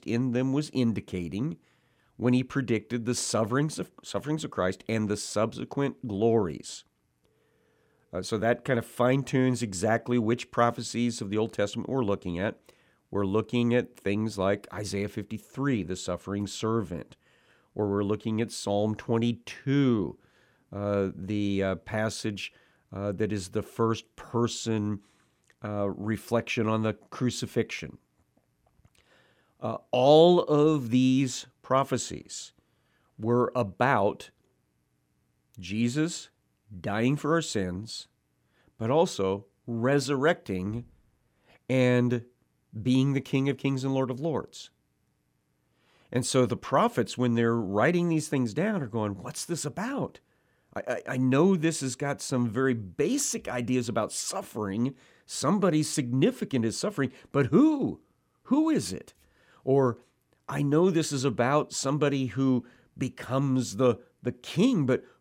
in them was indicating when he predicted the sufferings of, sufferings of Christ and the subsequent glories. Uh, so that kind of fine tunes exactly which prophecies of the Old Testament we're looking at. We're looking at things like Isaiah 53, the suffering servant, or we're looking at Psalm 22, uh, the uh, passage. Uh, that is the first person uh, reflection on the crucifixion. Uh, all of these prophecies were about Jesus dying for our sins, but also resurrecting and being the King of Kings and Lord of Lords. And so the prophets, when they're writing these things down, are going, What's this about? I, I know this has got some very basic ideas about suffering. Somebody significant is suffering, but who? Who is it? Or, I know this is about somebody who becomes the, the king, but